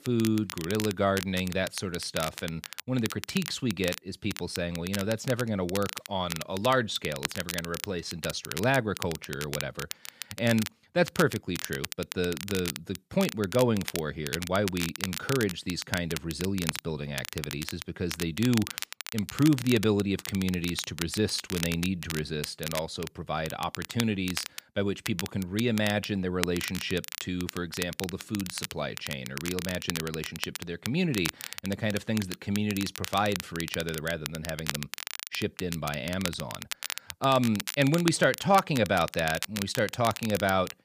food, guerrilla gardening, that sort of stuff. And one of the critiques we get is people saying, well, you know, that's never going to work on a large scale. It's never going to replace industrial agriculture or whatever. And that's perfectly true, but the the the point we're going for here and why we encourage these kind of resilience building activities is because they do Improve the ability of communities to resist when they need to resist and also provide opportunities by which people can reimagine their relationship to, for example, the food supply chain or reimagine their relationship to their community and the kind of things that communities provide for each other rather than having them shipped in by Amazon. Um, and when we start talking about that, when we start talking about